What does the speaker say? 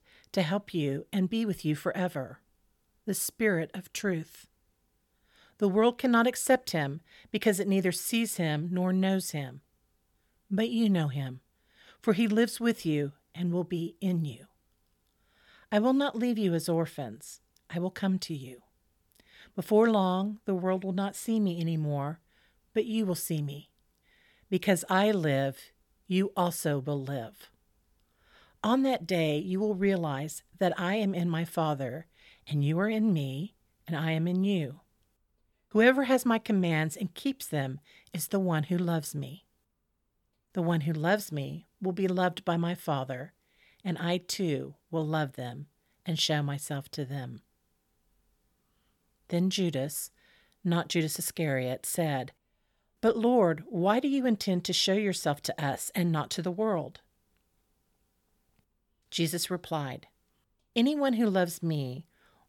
to help you and be with you forever the Spirit of Truth. The world cannot accept him because it neither sees him nor knows him. But you know him, for he lives with you and will be in you. I will not leave you as orphans. I will come to you. Before long, the world will not see me anymore, but you will see me. Because I live, you also will live. On that day, you will realize that I am in my Father, and you are in me, and I am in you. Whoever has my commands and keeps them is the one who loves me. The one who loves me will be loved by my Father. And I too will love them and show myself to them. Then Judas, not Judas Iscariot, said, But Lord, why do you intend to show yourself to us and not to the world? Jesus replied, Anyone who loves me